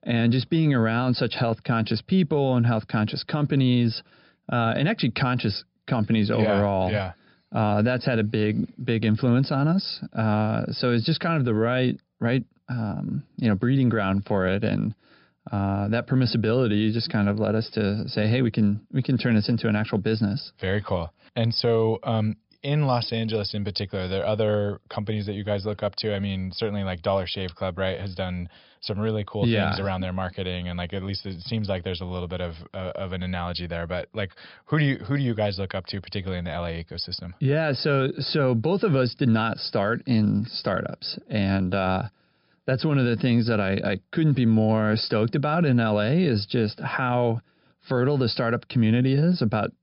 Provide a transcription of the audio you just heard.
and just being around such health conscious people and health conscious companies uh, and actually conscious companies overall. Yeah, yeah. Uh, that's had a big, big influence on us. Uh, so it's just kind of the right, right. Um, you know, breeding ground for it. And uh, that permissibility just kind of led us to say, Hey, we can, we can turn this into an actual business. Very cool. And so, um, in Los Angeles, in particular, are there are other companies that you guys look up to. I mean, certainly like Dollar Shave Club, right? Has done some really cool yeah. things around their marketing, and like at least it seems like there's a little bit of uh, of an analogy there. But like, who do you who do you guys look up to, particularly in the LA ecosystem? Yeah, so so both of us did not start in startups, and uh, that's one of the things that I, I couldn't be more stoked about in LA is just how. Fertile the startup community is. About